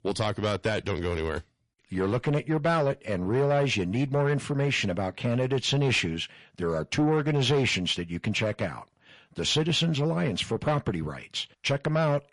We'll talk about that. Don't go anywhere. You're looking at your ballot and realize you need more information about candidates and issues. There are two organizations that you can check out the Citizens Alliance for Property Rights. Check them out